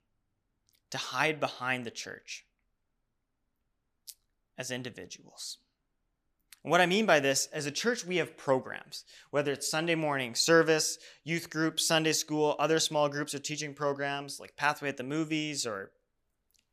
to hide behind the church as individuals. And what I mean by this, as a church, we have programs, whether it's Sunday morning service, youth group, Sunday school, other small groups or teaching programs like pathway at the movies or